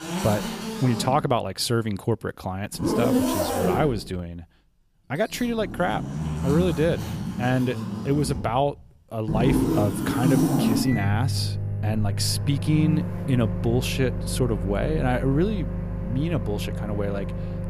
But when you talk about like serving corporate clients and stuff, which is what I was doing, I got treated like crap. I really did. And it was about a life of kind of kissing ass and like speaking in a bullshit sort of way. And I really mean a bullshit kind of way. Like